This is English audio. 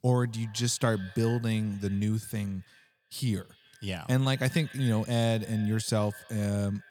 Or do you just start building the new thing here? Yeah. And like, I think you know Ed and yourself um,